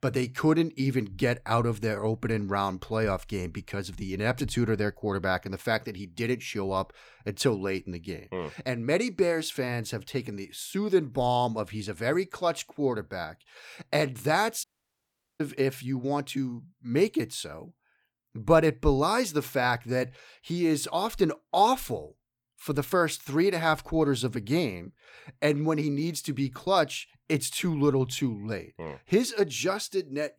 but they couldn't even get out of their opening round playoff game because of the ineptitude of their quarterback and the fact that he didn't show up until late in the game. Uh. And many Bears fans have taken the soothing balm of he's a very clutch quarterback. And that's impressive if you want to make it so, but it belies the fact that he is often awful. For the first three and a half quarters of a game. And when he needs to be clutch, it's too little too late. Uh-huh. His adjusted net